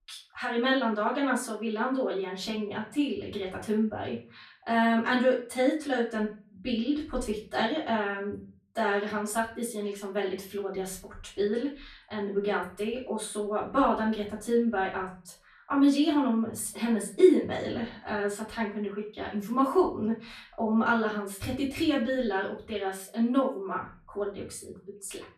här i mellandagarna så vill han då ge en känga till Greta Thunberg. Eh, Andrew Tate la ut en bild på Twitter eh, där han satt i sin liksom väldigt flådiga sportbil, en Bugatti, och så bad han Greta Thunberg att ja, men ge honom hennes e-mail eh, så att han kunde skicka information om alla hans 33 bilar och deras enorma